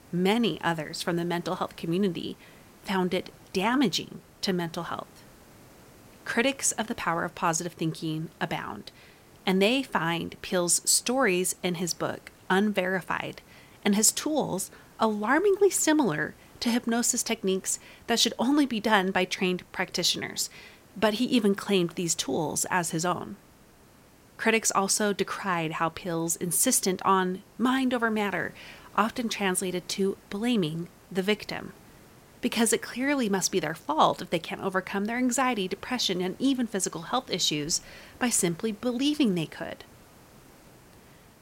many others from the mental health community found it damaging to mental health. Critics of the power of positive thinking abound, and they find Peel's stories in his book unverified and his tools alarmingly similar to hypnosis techniques that should only be done by trained practitioners but he even claimed these tools as his own critics also decried how pills insistent on mind over matter often translated to blaming the victim because it clearly must be their fault if they can't overcome their anxiety depression and even physical health issues by simply believing they could